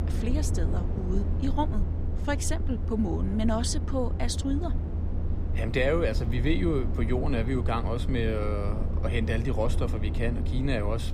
flere steder ude i rummet. For eksempel på månen, men også på asteroider. Jamen det er jo, altså vi ved jo, på jorden er vi jo i gang også med øh, at hente alle de råstoffer, vi kan. Og Kina er jo